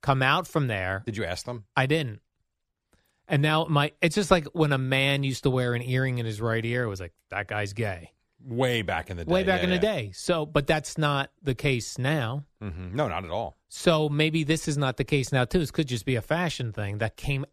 come out from there. Did you ask them? I didn't. And now my it's just like when a man used to wear an earring in his right ear, it was like, that guy's gay way back in the day way back yeah, in the yeah. day so but that's not the case now mm-hmm. no not at all so maybe this is not the case now too This could just be a fashion thing that came